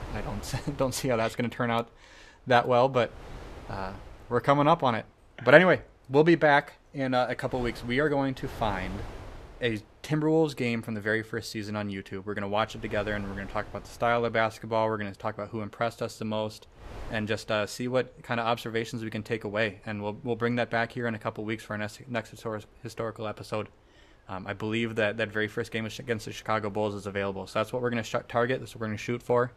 i don't, don't see how that's going to turn out that well but uh, we're coming up on it but anyway we'll be back in uh, a couple of weeks we are going to find a timberwolves game from the very first season on youtube we're going to watch it together and we're going to talk about the style of basketball we're going to talk about who impressed us the most and just uh, see what kind of observations we can take away. And we'll, we'll bring that back here in a couple of weeks for our next, next historical episode. Um, I believe that that very first game against the Chicago Bulls is available. So that's what we're going to sh- target. That's what we're going to shoot for.